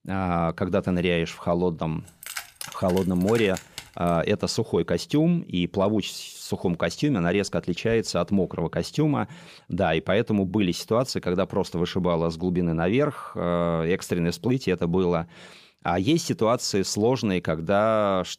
а, когда ты ныряешь в холодном, в холодном море, а, это сухой костюм, и плавучесть в сухом костюме, она резко отличается от мокрого костюма. Да, и поэтому были ситуации, когда просто вышибало с глубины наверх. А, экстренное всплытие это было... А есть ситуации сложные, когда